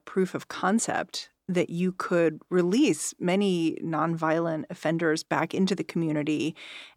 proof of concept, that you could release many nonviolent offenders back into the community